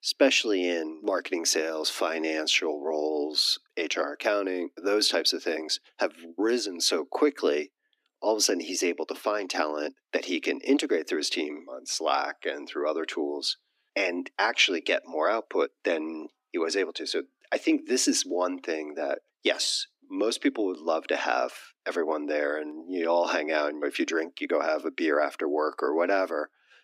especially in marketing, sales, financial roles, HR, accounting, those types of things, have risen so quickly. All of a sudden, he's able to find talent that he can integrate through his team on Slack and through other tools and actually get more output than he was able to. So I think this is one thing that, yes, most people would love to have. Everyone there, and you all hang out. And if you drink, you go have a beer after work or whatever.